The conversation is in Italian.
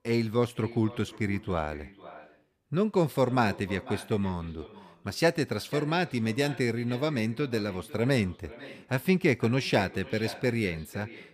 è il vostro culto spirituale. Non conformatevi a questo mondo ma siate trasformati mediante il rinnovamento della vostra mente, affinché conosciate per esperienza